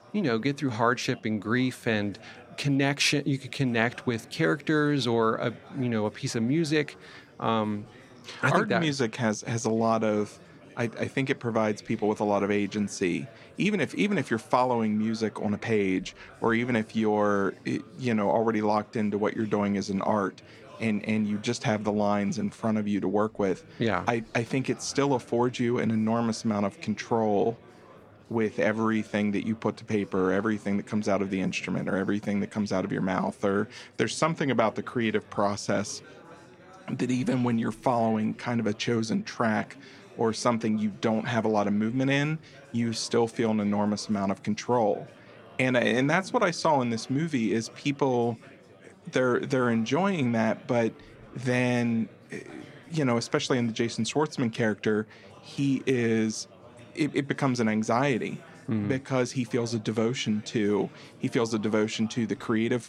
you know, get through hardship and grief and connection you could connect with characters or a you know, a piece of music. Um I art think that- music has has a lot of I, I think it provides people with a lot of agency, even if even if you're following music on a page, or even if you're, you know, already locked into what you're doing as an art, and and you just have the lines in front of you to work with. Yeah, I I think it still affords you an enormous amount of control with everything that you put to paper, or everything that comes out of the instrument, or everything that comes out of your mouth. Or there's something about the creative process that even when you're following kind of a chosen track or something you don't have a lot of movement in you still feel an enormous amount of control. And and that's what I saw in this movie is people they're they're enjoying that but then you know especially in the Jason Schwartzman character he is it, it becomes an anxiety mm. because he feels a devotion to he feels a devotion to the creative